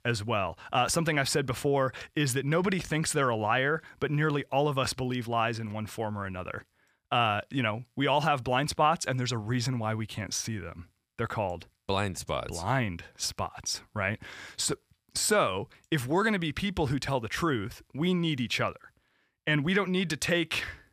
as well. Uh, something I've said before is that nobody thinks they're a liar, but nearly all of us believe lies in one form or another. Uh, you know, we all have blind spots, and there's a reason why we can't see them. They're called blind spots. Blind spots, right? So, so if we're going to be people who tell the truth, we need each other, and we don't need to take.